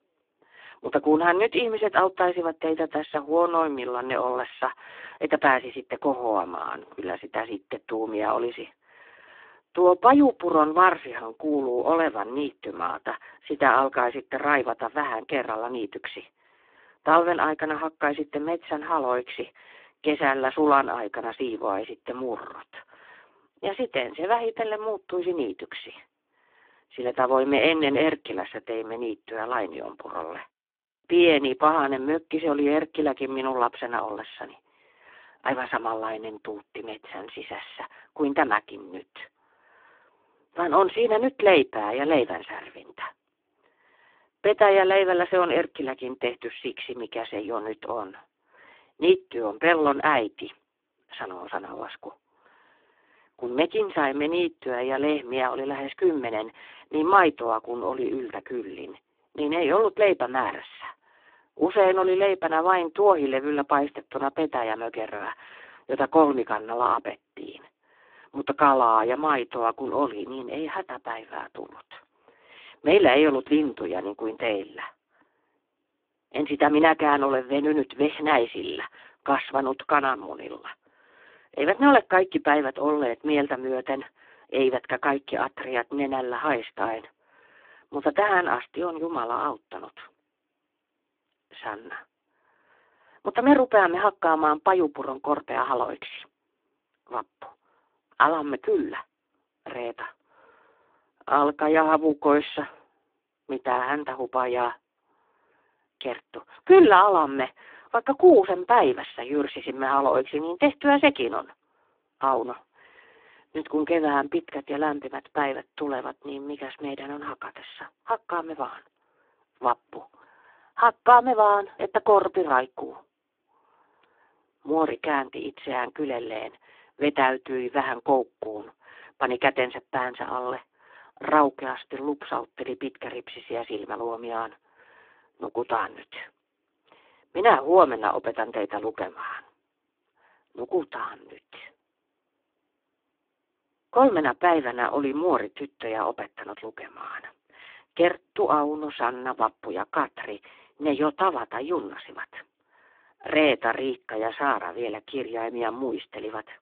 Mutta kunhan nyt ihmiset auttaisivat teitä tässä huonoimmillanne ollessa, että sitten kohoamaan, kyllä sitä sitten tuumia olisi. Tuo pajupuron varsihan kuuluu olevan niittymaata, sitä alkaisitte raivata vähän kerralla niityksi. Talven aikana hakkaisitte metsän haloiksi, kesällä sulan aikana siivoaisitte murrot. Ja siten se vähitellen muuttuisi niityksi. Sillä tavoin me ennen Erkkilässä teimme niittyä lainionpurolle. Pieni, pahanen mökki se oli Erkiläkin minun lapsena ollessani. Aivan samanlainen tuutti metsän sisässä kuin tämäkin nyt. Vaan on siinä nyt leipää ja leivän särvintä. Petä ja leivällä se on Erkiläkin tehty siksi, mikä se jo nyt on. Niitty on pellon äiti, sanoo sanallasku. Kun mekin saimme niittyä ja lehmiä oli lähes kymmenen, niin maitoa kun oli yltä kyllin, niin ei ollut leipämäärässä. Usein oli leipänä vain tuohillevyllä paistettuna petäjä mökeröä, jota kolmikannalla apettiin. Mutta kalaa ja maitoa, kun oli, niin ei hätäpäivää tullut. Meillä ei ollut lintuja niin kuin teillä. En sitä minäkään ole venynyt vehnäisillä, kasvanut kananmunilla. Eivät ne ole kaikki päivät olleet mieltä myöten, eivätkä kaikki atriat nenällä haistaen, mutta tähän asti on Jumala auttanut. Sanna. Mutta me rupeamme hakkaamaan pajupuron korpea haloiksi. Vappu. Alamme kyllä. Reeta. Alkaa ja havukoissa. Mitä häntä hupajaa? Kerttu. Kyllä alamme. Vaikka kuusen päivässä jyrsisimme haloiksi, niin tehtyä sekin on. Auno. Nyt kun kevään pitkät ja lämpimät päivät tulevat, niin mikäs meidän on hakatessa? Hakkaamme vaan. Vappu. Hakkaamme vaan, että korpi raikuu. Muori käänti itseään kylelleen, vetäytyi vähän koukkuun, pani kätensä päänsä alle, raukeasti lupsautteli pitkäripsisiä silmäluomiaan. Nukutaan nyt. Minä huomenna opetan teitä lukemaan. Nukutaan nyt. Kolmena päivänä oli muori tyttöjä opettanut lukemaan. Kerttu, Auno, Sanna, Vappu ja Katri ne jo tavata junnasivat. Reeta, Riikka ja Saara vielä kirjaimia muistelivat.